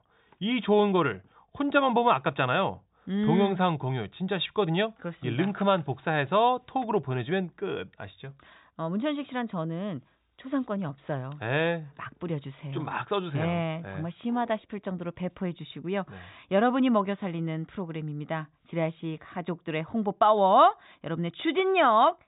이 좋은 거를 혼자만 보면 아깝잖아요. 음. 동영상 공유 진짜 쉽거든요. 이 링크만 복사해서 톡으로 보내주면 끝 아시죠? 어, 문천식 씨랑 저는. 초상권이 없어요. 에이, 막 뿌려주세요. 좀막 써주세요. 예. 정말 심하다 싶을 정도로 배포해 주시고요. 네. 여러분이 먹여 살리는 프로그램입니다. 지라시 가족들의 홍보 파워. 여러분의 추진력.